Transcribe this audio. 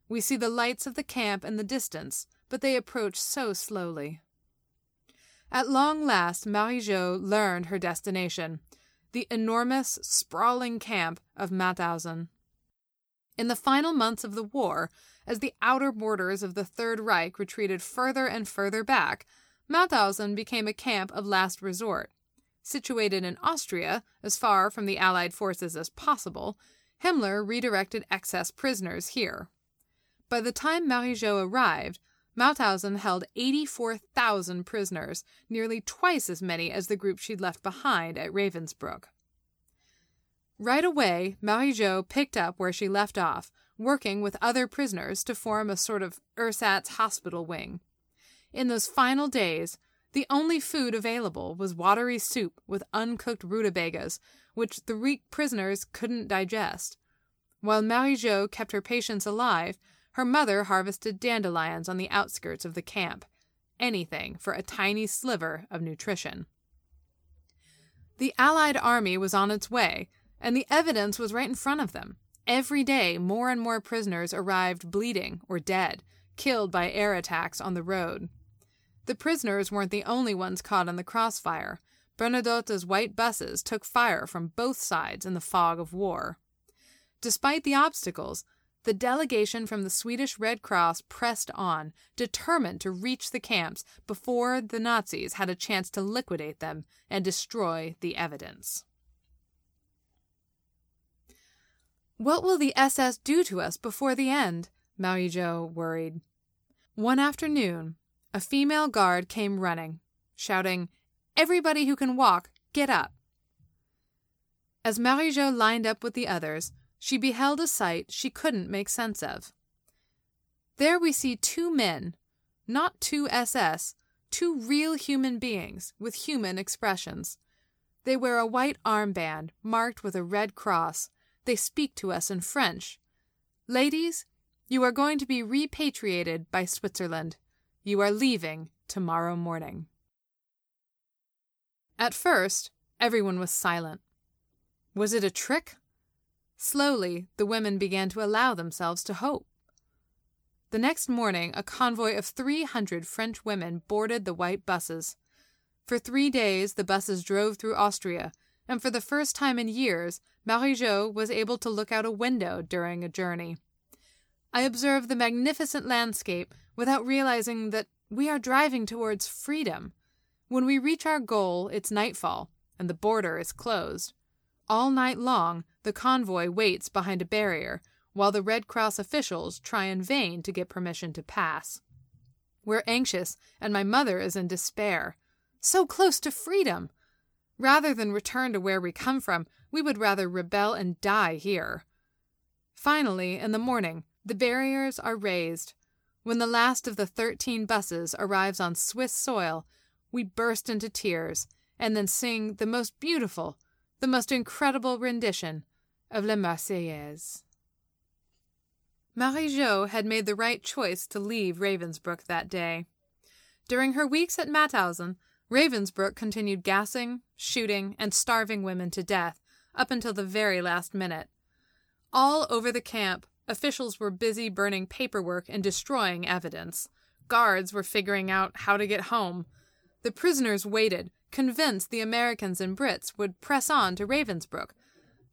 We see the lights of the camp in the distance, but they approach so slowly. At long last, Marie Jo learned her destination the enormous, sprawling camp of Mathausen. In the final months of the war, as the outer borders of the Third Reich retreated further and further back, Mauthausen became a camp of last resort. Situated in Austria, as far from the Allied forces as possible, Himmler redirected excess prisoners here. By the time Marie Jo arrived, Mauthausen held 84,000 prisoners, nearly twice as many as the group she'd left behind at Ravensbrück. Right away, Marie Jo picked up where she left off, working with other prisoners to form a sort of ersatz hospital wing. In those final days, the only food available was watery soup with uncooked rutabagas, which the weak prisoners couldn't digest. While Marie Jo kept her patients alive, her mother harvested dandelions on the outskirts of the camp. Anything for a tiny sliver of nutrition. The Allied army was on its way. And the evidence was right in front of them. Every day, more and more prisoners arrived bleeding or dead, killed by air attacks on the road. The prisoners weren't the only ones caught in on the crossfire. Bernadotte's white buses took fire from both sides in the fog of war. Despite the obstacles, the delegation from the Swedish Red Cross pressed on, determined to reach the camps before the Nazis had a chance to liquidate them and destroy the evidence. What will the SS do to us before the end? Marie Jo worried. One afternoon, a female guard came running, shouting, Everybody who can walk, get up. As Marie Jo lined up with the others, she beheld a sight she couldn't make sense of. There we see two men, not two SS, two real human beings with human expressions. They wear a white armband marked with a red cross. They speak to us in French. Ladies, you are going to be repatriated by Switzerland. You are leaving tomorrow morning. At first, everyone was silent. Was it a trick? Slowly, the women began to allow themselves to hope. The next morning, a convoy of 300 French women boarded the white buses. For three days, the buses drove through Austria and for the first time in years marie was able to look out a window during a journey i observe the magnificent landscape without realizing that we are driving towards freedom when we reach our goal it's nightfall and the border is closed all night long the convoy waits behind a barrier while the red cross officials try in vain to get permission to pass we're anxious and my mother is in despair so close to freedom Rather than return to where we come from, we would rather rebel and die here. Finally, in the morning, the barriers are raised. When the last of the thirteen buses arrives on Swiss soil, we burst into tears and then sing the most beautiful, the most incredible rendition of Le Marseillaise. Marie Jo had made the right choice to leave Ravensbrück that day. During her weeks at Matthausen, Ravensbrück continued gassing, shooting, and starving women to death up until the very last minute. All over the camp, officials were busy burning paperwork and destroying evidence. Guards were figuring out how to get home. The prisoners waited, convinced the Americans and Brits would press on to Ravensbrück.